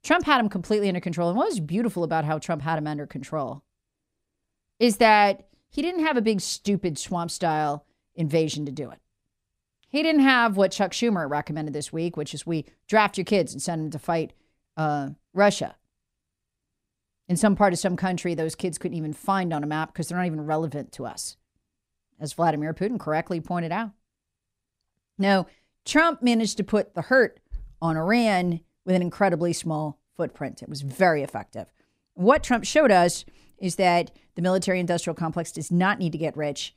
Trump had him completely under control. And what was beautiful about how Trump had him under control is that he didn't have a big stupid swamp-style invasion to do it. He didn't have what Chuck Schumer recommended this week, which is we draft your kids and send them to fight uh, Russia. In some part of some country, those kids couldn't even find on a map because they're not even relevant to us, as Vladimir Putin correctly pointed out. Now, Trump managed to put the hurt on Iran with an incredibly small footprint. It was very effective. What Trump showed us is that the military industrial complex does not need to get rich